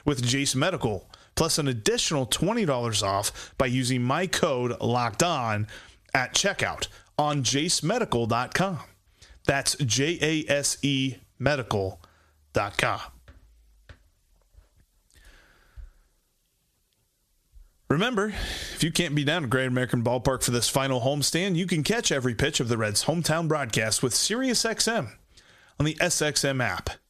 with Jace Medical, plus an additional $20 off by using my code LOCKEDON at checkout on jacemedical.com. That's J A S E Medical. Remember, if you can't be down at Great American Ballpark for this final homestand, you can catch every pitch of the Reds' hometown broadcast with SiriusXM on the SXM app.